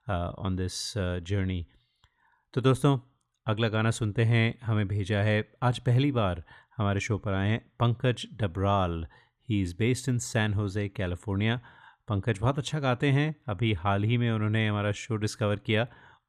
on this journey तो दोस्तों अगला गाना सुनते हैं हमें भेजा है आज पहली बार हमारे शो पर आए हैं Pankaj Dabral he is based in San Jose California Pankaj बहुत अच्छा गाते हैं अभी हाल ही में उन्होंने हमारा शो डिस्कवर किया